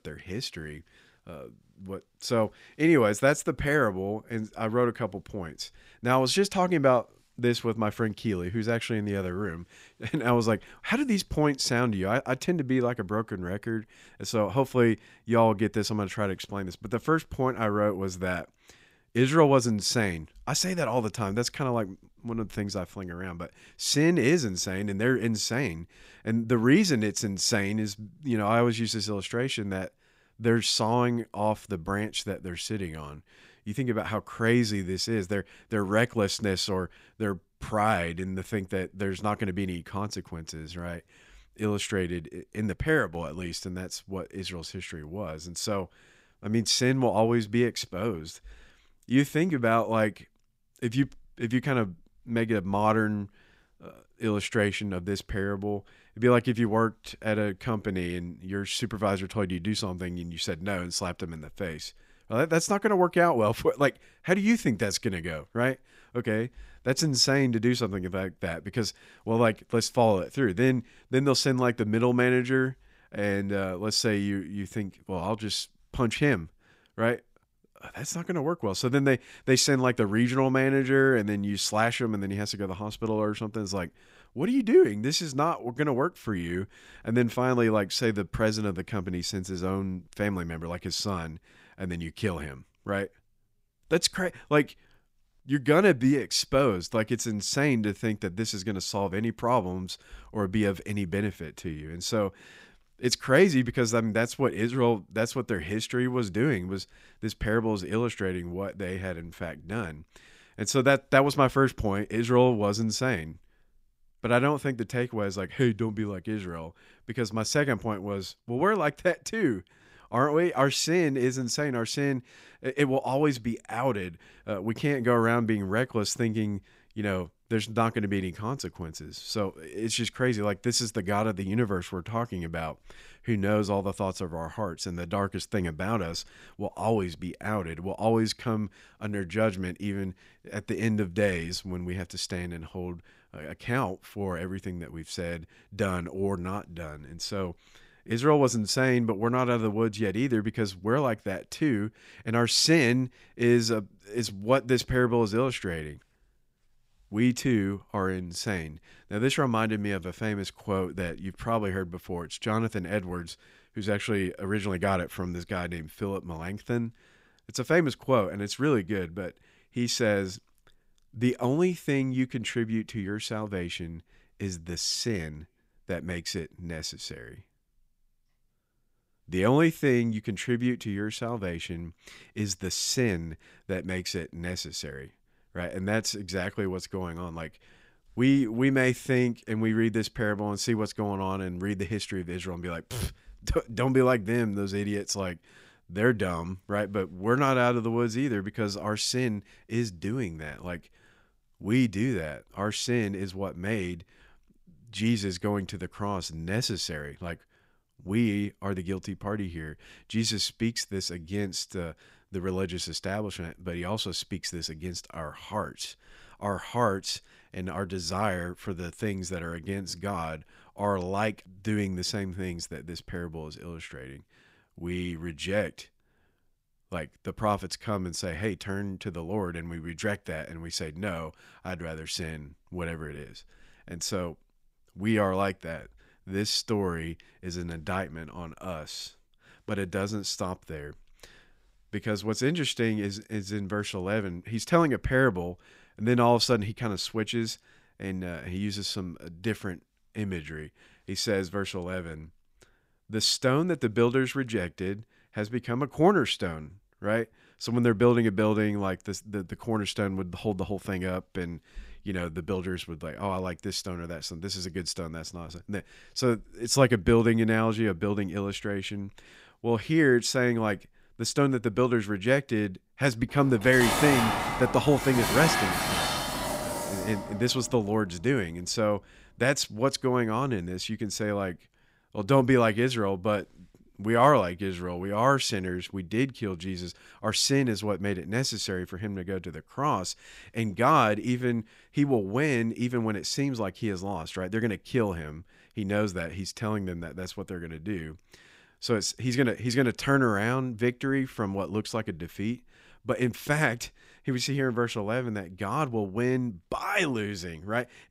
their history. Uh, what? So, anyways, that's the parable, and I wrote a couple points. Now, I was just talking about. This with my friend Keely, who's actually in the other room, and I was like, "How do these points sound to you?" I, I tend to be like a broken record, and so hopefully, y'all get this. I'm going to try to explain this. But the first point I wrote was that Israel was insane. I say that all the time. That's kind of like one of the things I fling around. But sin is insane, and they're insane. And the reason it's insane is, you know, I always use this illustration that they're sawing off the branch that they're sitting on. You think about how crazy this is their their recklessness or their pride in the think that there's not going to be any consequences, right? Illustrated in the parable at least, and that's what Israel's history was. And so, I mean, sin will always be exposed. You think about like if you if you kind of make it a modern uh, illustration of this parable, it'd be like if you worked at a company and your supervisor told you to do something and you said no and slapped them in the face. Well, that's not going to work out well. For, like, how do you think that's going to go? Right? Okay, that's insane to do something like that because, well, like, let's follow it through. Then, then they'll send like the middle manager, and uh, let's say you, you think, well, I'll just punch him, right? That's not going to work well. So then they they send like the regional manager, and then you slash him, and then he has to go to the hospital or something. It's like what are you doing this is not gonna work for you and then finally like say the president of the company sends his own family member like his son and then you kill him right that's crazy like you're gonna be exposed like it's insane to think that this is gonna solve any problems or be of any benefit to you and so it's crazy because i mean that's what israel that's what their history was doing was this parable is illustrating what they had in fact done and so that that was my first point israel was insane but I don't think the takeaway is like, hey, don't be like Israel. Because my second point was, well, we're like that too, aren't we? Our sin is insane. Our sin, it will always be outed. Uh, we can't go around being reckless thinking, you know, there's not going to be any consequences. So it's just crazy. Like, this is the God of the universe we're talking about who knows all the thoughts of our hearts. And the darkest thing about us will always be outed, will always come under judgment, even at the end of days when we have to stand and hold account for everything that we've said done or not done and so Israel was insane but we're not out of the woods yet either because we're like that too and our sin is a, is what this parable is illustrating we too are insane now this reminded me of a famous quote that you've probably heard before it's Jonathan Edwards who's actually originally got it from this guy named Philip Melanchthon it's a famous quote and it's really good but he says, the only thing you contribute to your salvation is the sin that makes it necessary the only thing you contribute to your salvation is the sin that makes it necessary right and that's exactly what's going on like we we may think and we read this parable and see what's going on and read the history of Israel and be like don't be like them those idiots like they're dumb right but we're not out of the woods either because our sin is doing that like we do that. Our sin is what made Jesus going to the cross necessary. Like we are the guilty party here. Jesus speaks this against uh, the religious establishment, but he also speaks this against our hearts. Our hearts and our desire for the things that are against God are like doing the same things that this parable is illustrating. We reject. Like the prophets come and say, Hey, turn to the Lord. And we reject that. And we say, No, I'd rather sin, whatever it is. And so we are like that. This story is an indictment on us, but it doesn't stop there. Because what's interesting is, is in verse 11, he's telling a parable. And then all of a sudden, he kind of switches and uh, he uses some different imagery. He says, Verse 11, the stone that the builders rejected has become a cornerstone. Right, so when they're building a building, like this, the, the cornerstone would hold the whole thing up, and you know the builders would like, oh, I like this stone or that stone. This is a good stone. That's not stone. so. It's like a building analogy, a building illustration. Well, here it's saying like the stone that the builders rejected has become the very thing that the whole thing is resting upon, uh, and, and this was the Lord's doing. And so that's what's going on in this. You can say like, well, don't be like Israel, but we are like israel we are sinners we did kill jesus our sin is what made it necessary for him to go to the cross and god even he will win even when it seems like he has lost right they're going to kill him he knows that he's telling them that that's what they're going to do so it's, he's going to he's going to turn around victory from what looks like a defeat but in fact he would see here in verse 11 that god will win by losing right